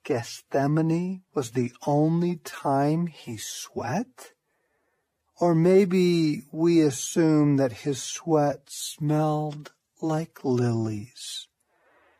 Gethsemane was the only time he sweat? Or maybe we assume that his sweat smelled like lilies.